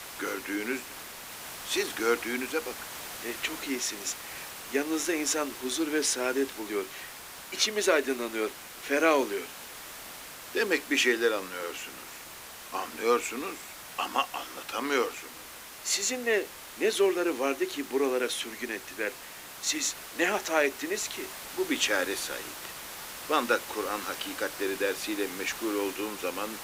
Gördüğünüz ne? Siz gördüğünüze bakın. E, çok iyisiniz. Yanınızda insan huzur ve saadet buluyor. İçimiz aydınlanıyor. Ferah oluyor. Demek bir şeyler anlıyorsunuz. Anlıyorsunuz ama anlatamıyorsunuz. Sizinle ne zorları vardı ki buralara sürgün ettiler. Siz ne hata ettiniz ki? Bu bir çare Said. Van'da Kur'an hakikatleri dersiyle meşgul olduğum zaman